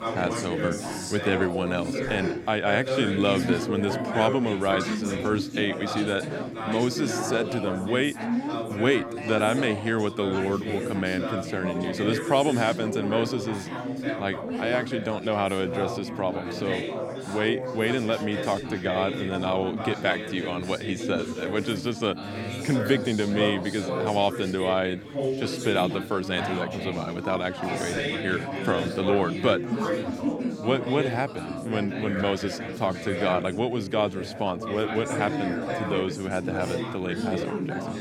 Passover with everyone else. And I, I actually love this. When this problem arises in verse 8, we see that Moses said to them, Wait wait that i may hear what the lord will command concerning you so this problem happens and moses is like i actually don't know how to address this problem so wait wait and let me talk to god and then i will get back to you on what he says which is just a convicting to me because how often do i just spit out the first answer that comes to mind without actually waiting to hear from the lord but what what happened when when moses talked to god like what was god's response what what happened to those who had to have a delayed passover jackson